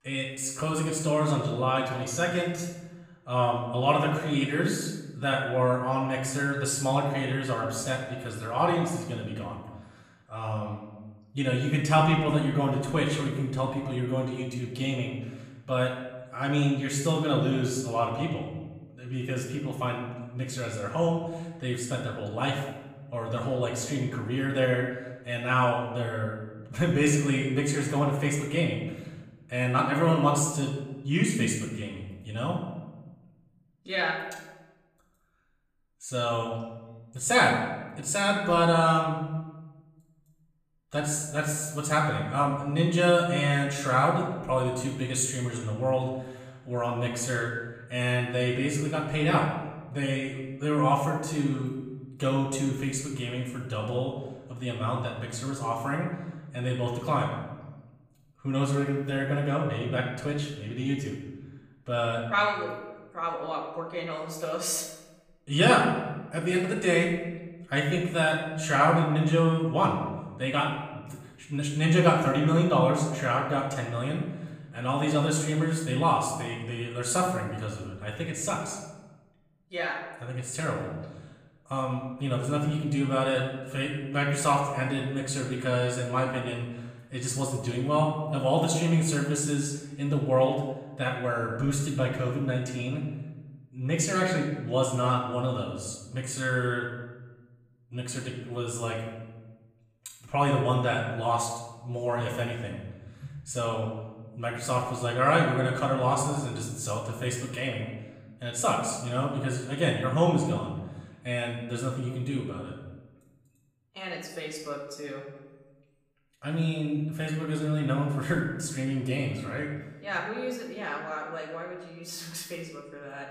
It's closing its doors on July 22nd. Um, a lot of the creators that were on Mixer, the smaller creators, are upset because their audience is going to be gone. Um, you know, you could tell people that you're going to Twitch, or you can tell people you're going to YouTube gaming but i mean you're still going to lose a lot of people because people find mixer as their home they've spent their whole life or their whole like streaming career there and now they're basically mixer is going to facebook gaming and not everyone wants to use facebook gaming you know yeah so it's sad it's sad but um that's that's what's happening. Um, Ninja and Shroud, probably the two biggest streamers in the world, were on Mixer and they basically got paid out. They they were offered to go to Facebook Gaming for double of the amount that Mixer was offering, and they both declined. Who knows where they are gonna go, maybe back to Twitch, maybe to YouTube. But Probably probably what, and all stuff. Yeah. At the end of the day, I think that Shroud and Ninja won. They got Ninja got thirty million dollars, Shroud got ten million, and all these other streamers they lost. They they they're suffering because of it. I think it sucks. Yeah. I think it's terrible. Um, you know, there's nothing you can do about it. Microsoft ended Mixer because, in my opinion, it just wasn't doing well. Of all the streaming services in the world that were boosted by COVID nineteen, Mixer actually was not one of those. Mixer, Mixer was like probably the one that lost more if anything so microsoft was like all right we're gonna cut our losses and just sell it to facebook gaming and it sucks you know because again your home is gone and there's nothing you can do about it and it's facebook too i mean facebook isn't really known for streaming games right yeah who uses yeah why, like why would you use facebook for that